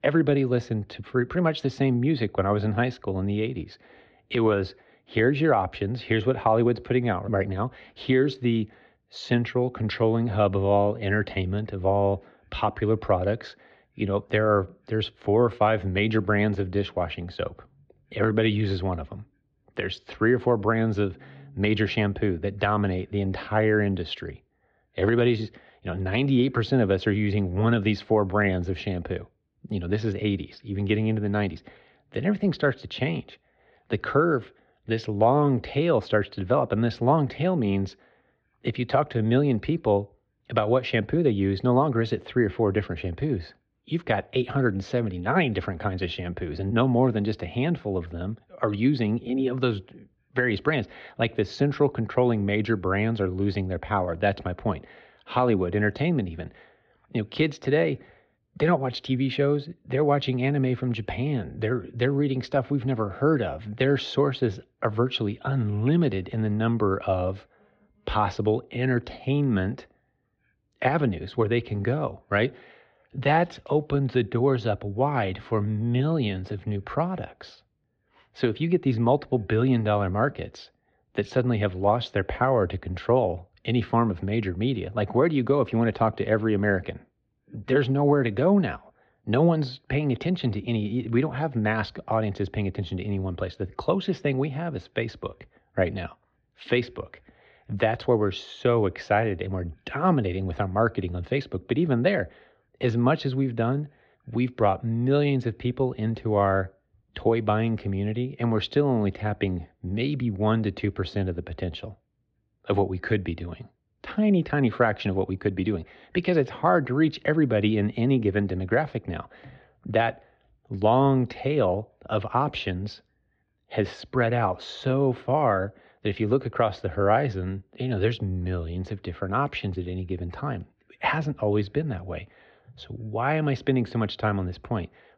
everybody listened to pretty much the same music when i was in high school in the 80s it was here's your options here's what hollywood's putting out right now here's the central controlling hub of all entertainment of all popular products you know there are there's four or five major brands of dishwashing soap everybody uses one of them there's three or four brands of major shampoo that dominate the entire industry everybody's you know 98% of us are using one of these four brands of shampoo you know this is 80s even getting into the 90s then everything starts to change the curve this long tail starts to develop and this long tail means if you talk to a million people about what shampoo they use, no longer is it three or four different shampoos. You've got 879 different kinds of shampoos and no more than just a handful of them are using any of those various brands. Like the central controlling major brands are losing their power. That's my point. Hollywood entertainment even. You know, kids today, they don't watch TV shows. They're watching anime from Japan. They're they're reading stuff we've never heard of. Their sources are virtually unlimited in the number of possible entertainment avenues where they can go, right? That opens the doors up wide for millions of new products. So if you get these multiple billion dollar markets that suddenly have lost their power to control any form of major media, like where do you go if you want to talk to every American? There's nowhere to go now. No one's paying attention to any we don't have mass audiences paying attention to any one place. The closest thing we have is Facebook right now. Facebook that's why we're so excited and we're dominating with our marketing on Facebook. But even there, as much as we've done, we've brought millions of people into our toy buying community and we're still only tapping maybe one to 2% of the potential of what we could be doing. Tiny, tiny fraction of what we could be doing because it's hard to reach everybody in any given demographic now. That long tail of options has spread out so far. If you look across the horizon, you know there's millions of different options at any given time. It hasn't always been that way. So why am I spending so much time on this point?